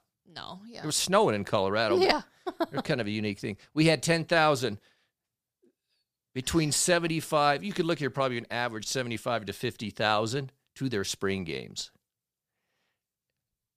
No, yeah. It was snowing in Colorado. Yeah, they're kind of a unique thing. We had ten thousand between seventy five. You could look here, probably an average seventy five to fifty thousand to their spring games.